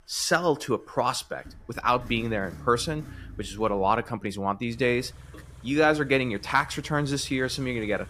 Sell to a prospect without being there in person, which is what a lot of companies want these days. You guys are getting your tax returns this year. Some of you are going